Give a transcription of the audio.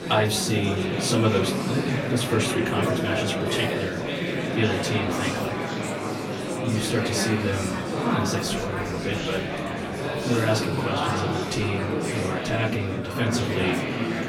i've seen some of those, those first three conference matches in particular the other team think like you start to see them i don't say sweat a little bit but we're asking questions of their team when we're attacking and defensively